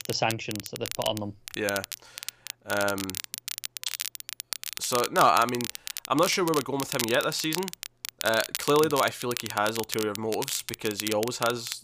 the sanctions that they've put on them. Yeah. Um, so no, I mean I'm not sure where we're going with him yet this season. Uh, clearly though, I feel like he has ulterior motives because he always has,